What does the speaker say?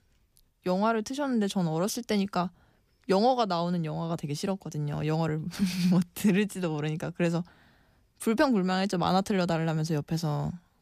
영화를 트셨는데, 전 어렸을 때니까 영어가 나오는 영화가 되게 싫었거든요. 영어를 뭐 들을지도 모르니까. 그래서, 불평불만했죠. 만화틀려달라면서 옆에서